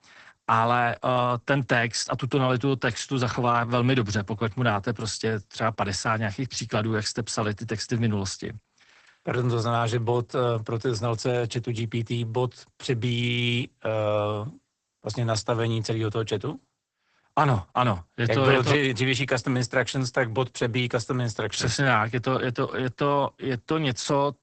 Ale uh, ten text a tu tonalitu textu zachová velmi dobře, pokud mu dáte prostě třeba 50 nějakých příkladů, jak jste psali ty texty v minulosti. Pardon, to znamená, že bot pro ty znalce chatu GPT, bot přebíjí uh, vlastně nastavení celého toho chatu? Ano, ano. Je Jak to, to... dřívější custom instructions, tak bot přebíjí custom instructions. Přesně tak, je to, je to, je to, je to něco,